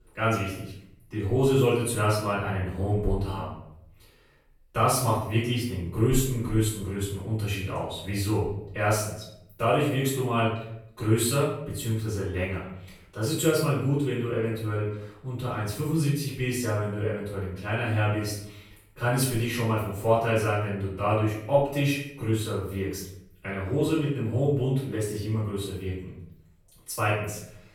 ganz wichtig, die Hose sollte zuerst mal einen hohen Bund haben. Das macht wirklich den größten, größten, größten Unterschied aus. Wieso? Erstens, dadurch wirkst du mal größer bzw. länger. Das ist zuerst mal gut, wenn du eventuell unter 1,75 bist, ja, wenn du eventuell ein kleiner Herr bist. Kann es für dich schon mal von Vorteil sein, wenn du dadurch optisch größer wirkst? Eine Hose mit einem hohen Bund lässt dich immer größer wirken. Zweitens,